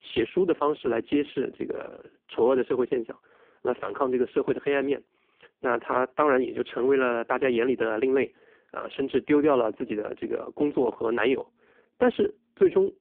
写书的方式来揭示这个丑恶的社会现象，来反抗这个社会的黑暗面。那她当然也就成为了大家眼里的另类啊、呃，甚至丢掉了自己的这个工作和男友。但是最终。